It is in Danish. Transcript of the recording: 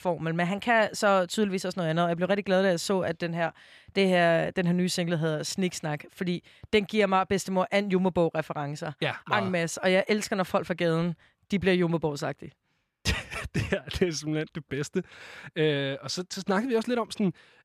men han kan så tydeligvis også noget andet. Jeg blev rigtig glad, da jeg så, at den her, det her, den her nye single hedder Snipsnak, fordi den giver mig bedstemor and jumbo referencer ja, en masse, Og jeg elsker, når folk fra gaden, de bliver jumbo det er, det er simpelthen det bedste. Øh, og så så snakkede vi også lidt om, sådan,